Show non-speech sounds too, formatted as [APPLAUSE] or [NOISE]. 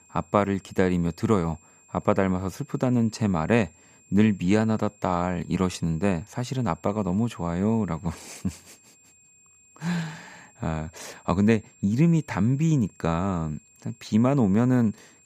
아빠를 기다리며 들어요. 아빠 닮아서 슬프다는 제 말에 늘 미안하다 딸 이러시는데 사실은 아빠가 너무 좋아요라고. 아, [LAUGHS] 아 근데 이름이 담비니까 비만 오면은